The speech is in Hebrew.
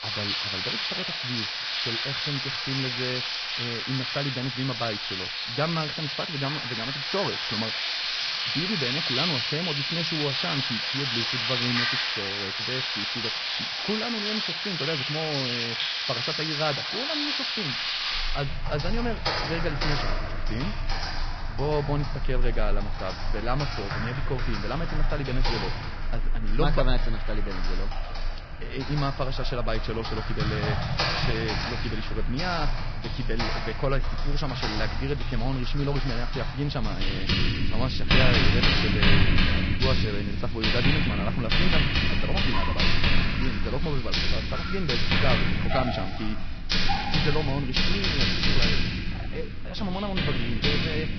אבל, אבל ברגע שאתה רואה את הצביעות של איך שמתייחסים לזה אה, עם נפתלי בנט ועם הבית שלו, גם מערכת המשפט וגם, וגם התקשורת, כלומר, ביבי בעיני כולנו אשם עוד לפני שהוא הואשם, כי הדליפו דברים לתקשורת, והפיצו, וכולנו נהיינו שופטים, אתה יודע, זה כמו אה, פרשת העיר ראדה, כולם יהיו שופטים. אז, אז אני אומר, רגע לפני שאנחנו שופטים, בוא, בוא נסתכל רגע על המצב, ולמה פה, ונהיה ביקורתיים, ולמה אצל נפתלי בנט זה לא. אז אני מה לא... פ... מה הכוונה אצל נפתלי בנט זה לא? עם הפרשה של הבית שלו, שלא קיבל אישורי בנייה, וקיבל, וכל הסיפור שם של להגדיר את זה כמעון רשמי, לא רשמי, אני הלכתי להפגין שם, ממש אחרי הרצח של הפיגוע שנרצח בו יהודה דימנטמן, הלכנו להפגין שם, אז אתה לא מפגין ליד הבית, אתה מפגין, זה לא כמו בבלפור, אתה, אתה מפגין באיזה כיכר רחוקה משם, כי... כי זה לא מעון רשמי, אז אסור לה... כי היה שם המון המון דברים, ואתה